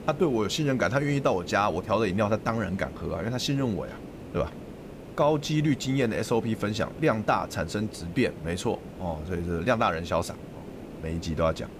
他对我有信任感，他愿意到我家，我调的饮料他当然敢喝啊，因为他信任我呀，对吧？高几率经验的 SOP 分享，量大产生质变，没错哦，所以是量大人潇洒哦。每一集都要讲